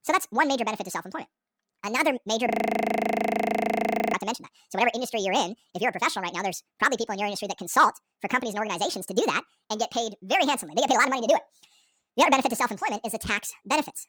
So that's one major benefit to self employment. Another major forgot to mention that. So, whatever industry you're in, if you're a professional right now, there's probably people in your industry that consult. For companies and organizations to do that and get paid very handsomely. They get paid a lot of money to do it. The other benefit to self employment is the tax benefits.